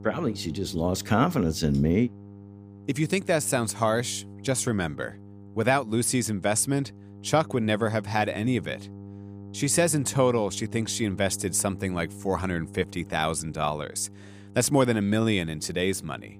Probably she just lost confidence in me. If you think that sounds harsh, just remember without Lucy's investment, Chuck would never have had any of it. She says in total she thinks she invested something like $450,000. That's more than a million in today's money.